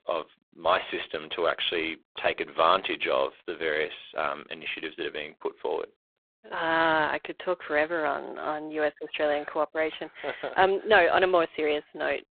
of my system to actually take advantage of the various um, initiatives that are being put forward. Uh, I could talk forever on on us australian cooperation um, no on a more serious note